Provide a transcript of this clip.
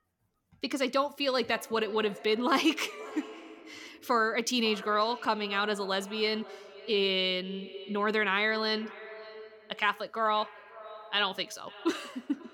Because I don't feel like that's what it would have been like for a teenage girl coming out as a lesbian in Northern Ireland, a Catholic girl. I don't think so.